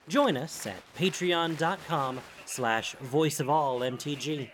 join us at Patreon.com/voiceofallMTG.